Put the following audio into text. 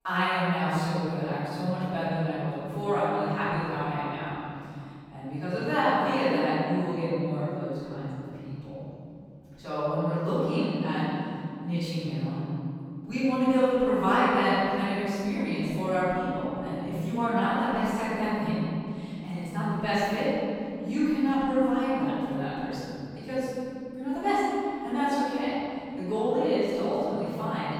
I am now so good. I'm so much better than I was before. I'm really happy with how I am now. And because of that, via that, you will get more of those kinds of people. So when we're looking at niching down, we want to be able to provide that kind of experience for our people. And if you are not the best at that thing and it's not the best fit, you cannot provide that for that person because you're not the best. And that's okay. The goal is to ultimately find